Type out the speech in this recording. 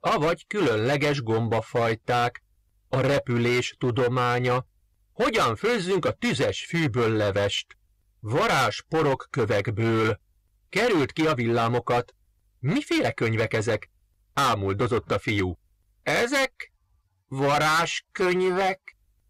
avagy különleges gombafajták, a repülés tudománya. Hogyan főzzünk a tüzes fűből levest? Varás porok kövekből. Került ki a villámokat. Miféle könyvek ezek? Ámuldozott a fiú. Ezek? Varás könyvek?